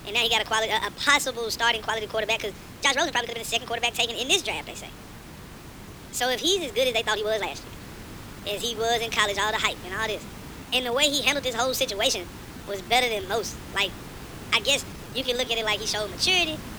And now he got a quality, a, a possible starting quality quarterback. Cause Josh Rosen probably could have been the second quarterback taken in this draft. They say. So if he's as good as they thought he was last year. As he was in college, all the hype and all this. And the way he handled this whole situation was better than most. Like, I guess you can look at it like he showed maturity